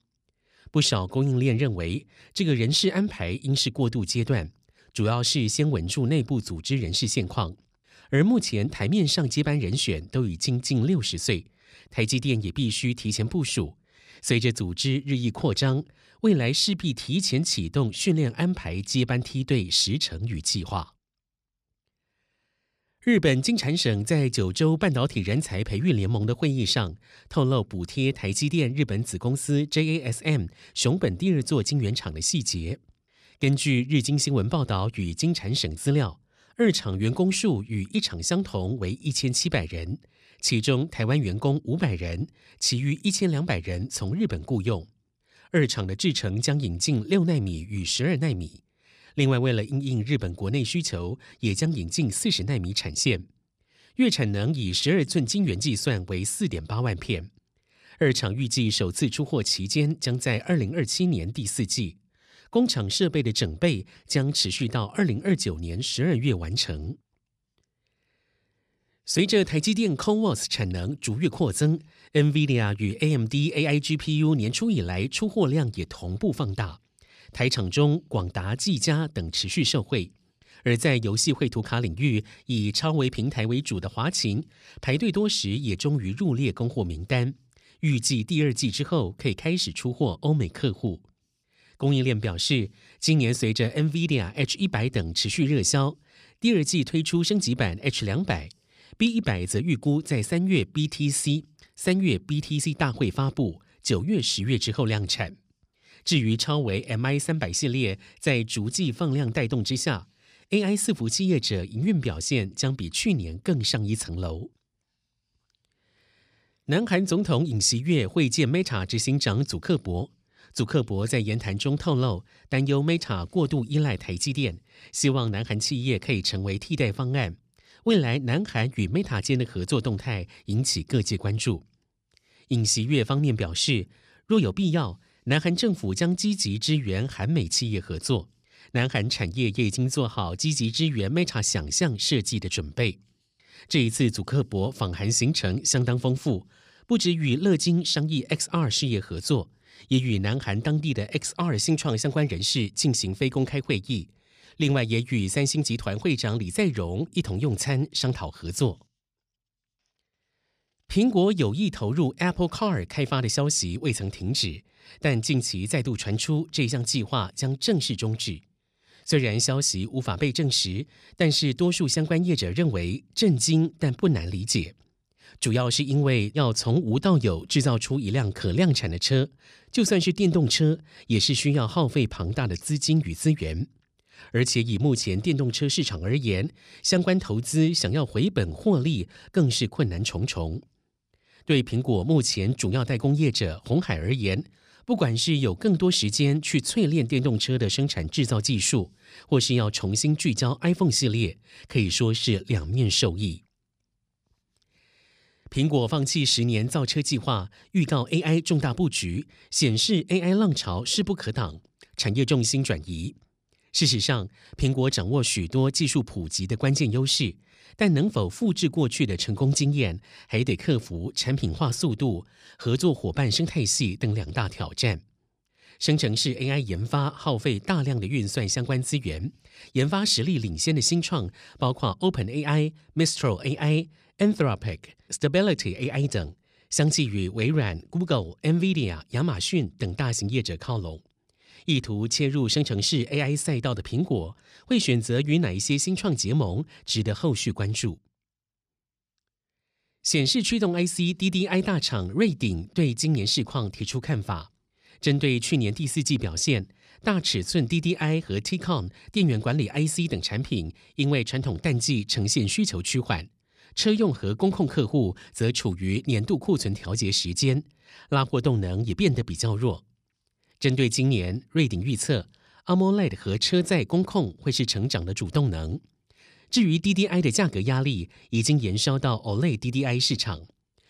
。不少供应链认为，这个人事安排应是过渡阶段，主要是先稳住内部组织人事现况。而目前台面上接班人选都已经近六十岁，台积电也必须提前部署。随着组织日益扩张，未来势必提前启动训练安排接班梯队实程与计划。日本金铲省在九州半导体人才培育联盟的会议上，透露补贴台积电日本子公司 JASM 熊本第二座晶圆厂的细节。根据日经新闻报道与金铲省资料。二厂员工数与一厂相同，为一千七百人，其中台湾员工五百人，其余一千两百人从日本雇用。二厂的制程将引进六纳米与十二纳米，另外为了应应日本国内需求，也将引进四十纳米产线。月产能以十二寸晶圆计算为四点八万片。二厂预计首次出货期间将在二零二七年第四季。工厂设备的整备将持续到二零二九年十二月完成。随着台积电 c o v a s 产能逐月扩增，Nvidia 与 AMD AIGP U 年初以来出货量也同步放大。台场中广达、技嘉等持续受惠，而在游戏绘图卡领域，以超微平台为主的华擎排队多时，也终于入列供货名单，预计第二季之后可以开始出货欧美客户。供应链表示，今年随着 NVIDIA H 一百等持续热销，第二季推出升级版 H 两百，B 一百则预估在三月 BTC 三月 BTC 大会发布，九月十月之后量产。至于超维 MI 三百系列在逐季放量带动之下，AI 四核企业者营运表现将比去年更上一层楼。南韩总统尹锡月会见 Meta 执行长祖克伯。祖克博在言谈中透露，担忧 Meta 过度依赖台积电，希望南韩企业可以成为替代方案。未来南韩与 Meta 间的合作动态引起各界关注。尹习月方面表示，若有必要，南韩政府将积极支援韩美企业合作。南韩产业也已经做好积极支援 Meta 想象设计的准备。这一次祖克博访韩行程相当丰富。不止与乐金商议 XR 事业合作，也与南韩当地的 XR 新创相关人士进行非公开会议，另外也与三星集团会长李在容一同用餐商讨合作。苹果有意投入 Apple Car 开发的消息未曾停止，但近期再度传出这项计划将正式终止。虽然消息无法被证实，但是多数相关业者认为震惊，但不难理解。主要是因为要从无到有制造出一辆可量产的车，就算是电动车，也是需要耗费庞大的资金与资源。而且以目前电动车市场而言，相关投资想要回本获利，更是困难重重。对苹果目前主要代工业者鸿海而言，不管是有更多时间去淬炼电动车的生产制造技术，或是要重新聚焦 iPhone 系列，可以说是两面受益。苹果放弃十年造车计划，预告 AI 重大布局，显示 AI 浪潮势不可挡，产业重心转移。事实上，苹果掌握许多技术普及的关键优势，但能否复制过去的成功经验，还得克服产品化速度、合作伙伴生态系等两大挑战。生成式 AI 研发耗费大量的运算相关资源，研发实力领先的新创，包括 OpenAI、Mistral AI、Anthropic、Stability AI 等，相继与微软、Google、NVIDIA、亚马逊等大型业者靠拢，意图切入生成式 AI 赛道的苹果，会选择与哪一些新创结盟，值得后续关注。显示驱动 IC DDI 大厂瑞鼎对今年市况提出看法。针对去年第四季表现，大尺寸 DDI 和 TCON 电源管理 IC 等产品，因为传统淡季呈现需求趋缓；车用和工控客户则处于年度库存调节时间，拉货动能也变得比较弱。针对今年，瑞鼎预测 AMOLED 和车载工控会是成长的主动能。至于 DDI 的价格压力，已经延烧到 OLED DDI 市场。